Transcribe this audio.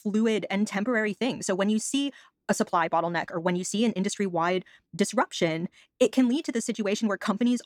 and temporary thing so when you see a supply bottleneck or when you see an industry wide disruption it can lead to the situation where companies